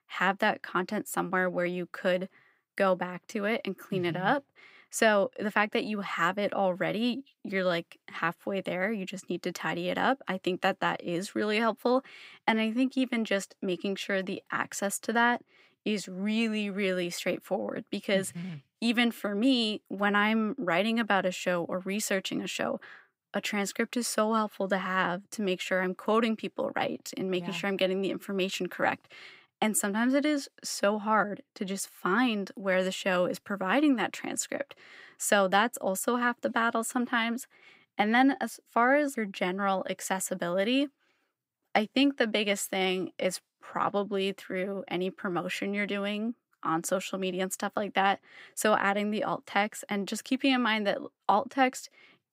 have that content somewhere where you could go back to it and clean mm-hmm. it up. So, the fact that you have it already, you're like halfway there, you just need to tidy it up. I think that that is really helpful. And I think even just making sure the access to that is really, really straightforward. Because mm-hmm. even for me, when I'm writing about a show or researching a show, a transcript is so helpful to have to make sure I'm quoting people right and making yeah. sure I'm getting the information correct. And sometimes it is so hard to just find where the show is providing that transcript. So that's also half the battle sometimes. And then, as far as your general accessibility, I think the biggest thing is probably through any promotion you're doing on social media and stuff like that. So adding the alt text and just keeping in mind that alt text